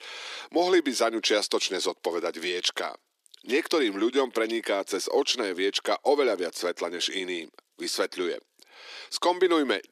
mohli by za ňu čiastočne zodpovedať viečka. Niektorým ľuďom preniká cez očné viečka oveľa viac svetla než iným. Vysvetľuje. Skombinujme